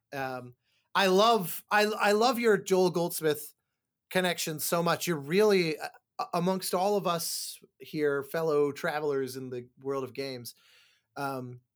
Um, I love I, I love your Joel Goldsmith connection so much. You're really uh, amongst all of us here, fellow travelers in the world of games. Um,